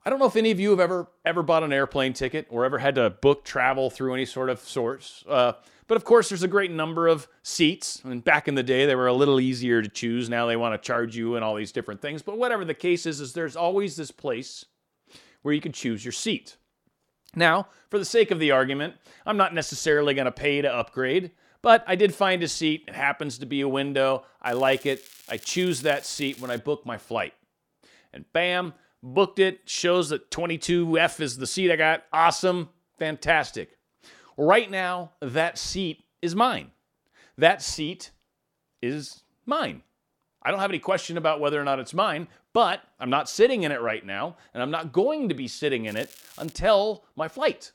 I don't know if any of you have ever ever bought an airplane ticket or ever had to book travel through any sort of source, uh, but of course there's a great number of seats, I and mean, back in the day they were a little easier to choose. Now they want to charge you and all these different things, but whatever the case is, is there's always this place where you can choose your seat. Now, for the sake of the argument, I'm not necessarily going to pay to upgrade, but I did find a seat. It happens to be a window. I like it. I choose that seat when I book my flight, and bam. Booked it, shows that 22F is the seat I got. Awesome. Fantastic. Right now, that seat is mine. That seat is mine. I don't have any question about whether or not it's mine, but I'm not sitting in it right now, and I'm not going to be sitting in it until my flight.